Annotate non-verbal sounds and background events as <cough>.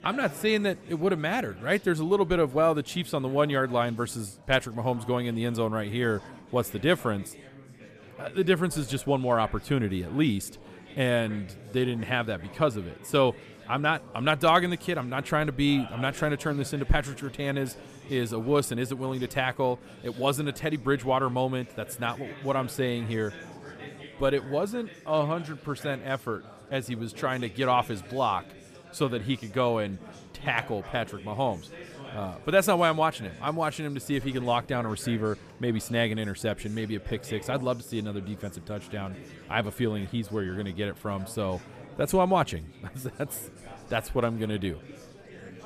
I'm not saying that it would have mattered, right? There's a little bit of, well, the Chiefs on the one yard line versus Patrick Mahomes going in the end zone right here. What's the difference? Uh, the difference is just one more opportunity, at least. And they didn't have that because of it. So I'm not, I'm not dogging the kid. I'm not trying to be, I'm not trying to turn this into Patrick Turtan is, is a wuss and isn't willing to tackle. It wasn't a Teddy Bridgewater moment. That's not what, what I'm saying here. But it wasn't hundred percent effort as he was trying to get off his block so that he could go and tackle patrick mahomes uh, but that's not why i'm watching him i'm watching him to see if he can lock down a receiver maybe snag an interception maybe a pick six i'd love to see another defensive touchdown i have a feeling he's where you're going to get it from so that's who i'm watching <laughs> that's, that's what i'm going to do